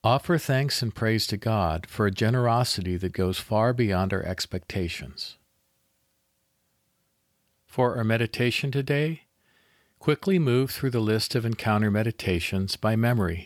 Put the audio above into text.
Offer thanks and praise to God for a generosity that goes far beyond our expectations. For our meditation today, quickly move through the list of encounter meditations by memory.